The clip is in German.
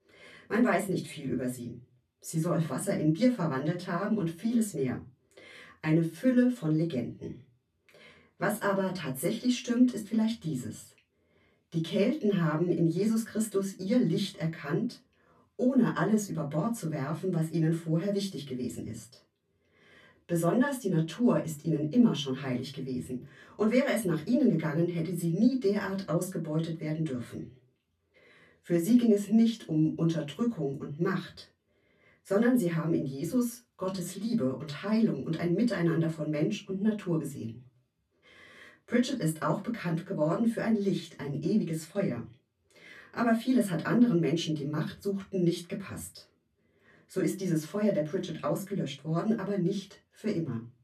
Man weiß nicht viel über sie. Sie soll Wasser in Bier verwandelt haben und vieles mehr. Eine Fülle von Legenden. Was aber tatsächlich stimmt, ist vielleicht dieses. Die Kelten haben in Jesus Christus ihr Licht erkannt, ohne alles über Bord zu werfen, was ihnen vorher wichtig gewesen ist. Besonders die Natur ist ihnen immer schon heilig gewesen, und wäre es nach ihnen gegangen, hätte sie nie derart ausgebeutet werden dürfen. Für sie ging es nicht um Unterdrückung und Macht, sondern sie haben in Jesus Gottes Liebe und Heilung und ein Miteinander von Mensch und Natur gesehen. Pritchett ist auch bekannt geworden für ein Licht, ein ewiges Feuer. Aber vieles hat anderen Menschen, die Macht suchten, nicht gepasst. So ist dieses Feuer der Pritchett ausgelöscht worden, aber nicht für immer.